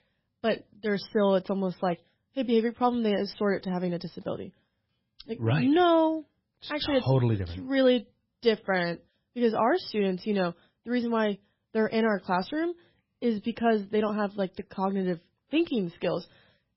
But there's still it's almost like hey behavior problem, they sort it to having a disability. Like right. no. It's Actually totally it's totally different. It's really different because our students, you know, the reason why they're in our classroom. Is because they don't have like the cognitive thinking skills